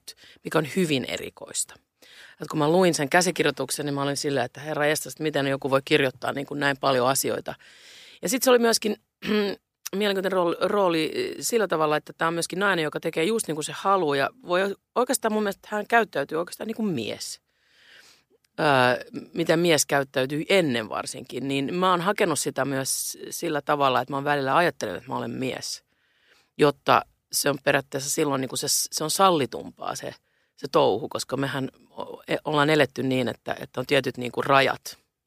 mikä on hyvin erikoista. Et kun mä luin sen käsikirjoituksen, niin mä olin sillä, että herra estäs, että miten joku voi kirjoittaa niinku näin paljon asioita. Ja sitten se oli myöskin mielenkiintoinen rooli, rooli sillä tavalla, että tämä on myöskin nainen, joka tekee just niin kuin se haluaa. Ja voi, oikeastaan mun mielestä, hän käyttäytyy oikeastaan niin kuin mies. Öö, miten mies käyttäytyy ennen varsinkin. Niin mä oon hakenut sitä myös sillä tavalla, että mä oon välillä ajattelen, että mä olen mies jotta se on periaatteessa silloin niin kuin se, se, on sallitumpaa se, se touhu, koska mehän ollaan eletty niin, että, että on tietyt niin kuin rajat